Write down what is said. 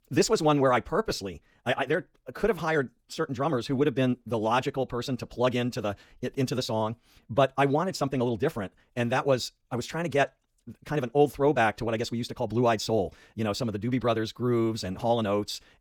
this was one where I purposely, I, I there, I could have hired certain drummers who would have been the logical person to plug into the, it, into the song, but I wanted something a little different, and that was I was trying to get kind of an old throwback to what I guess we used to call blue-eyed soul, you know, some of the Doobie Brothers grooves and Hall and Oates